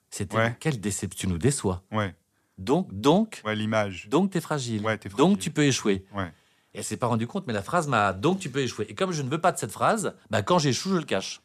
C'était ouais. quelle déception ou déçoit Ouais. Donc, donc. Ouais, l'image. Donc, t'es fragile. Ouais, t'es fragile. Donc, tu peux échouer. Ouais. Et elle s'est pas rendu compte, mais la phrase m'a donc, tu peux échouer. Et comme je ne veux pas de cette phrase, bah, quand j'échoue, je le cache.